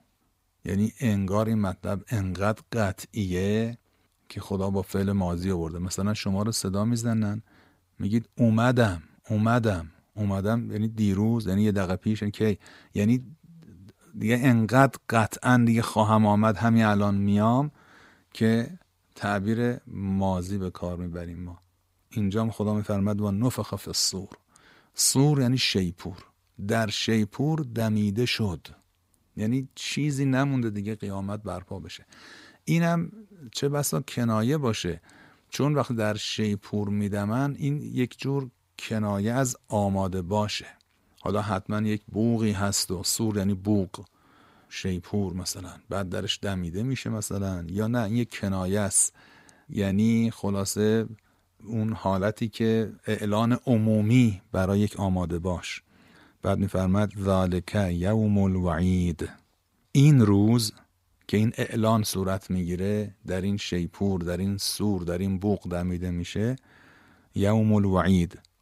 یعنی انگار این مطلب انقدر قطعیه که خدا با فعل ماضی آورده مثلا شما رو صدا میزنن میگید اومدم اومدم اومدم یعنی دیروز یعنی یه دقیقه پیش یعنی که یعنی دیگه انقدر قطعا دیگه خواهم آمد همین الان میام که تعبیر ماضی به کار میبریم ما اینجا خدا میفرمد و نفخف سور سور یعنی شیپور در شیپور دمیده شد یعنی چیزی نمونده دیگه قیامت برپا بشه اینم چه بسا کنایه باشه چون وقتی در شیپور میدمن این یک جور کنایه از آماده باشه حالا حتما یک بوغی هست و سور یعنی بوغ شیپور مثلا بعد درش دمیده میشه مثلا یا نه این یک کنایه است یعنی خلاصه اون حالتی که اعلان عمومی برای یک آماده باشه بعد میفرماد ذالک یوم الوعید این روز که این اعلان صورت میگیره در این شیپور در این سور در این بوق دمیده میشه می یوم الوعید